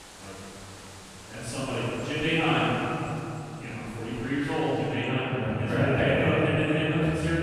Like that's somebody, Jim Boeheim. You know, I'm 43 years old. Jim Boeheim has right. been the hey. head coach, had been the head coach at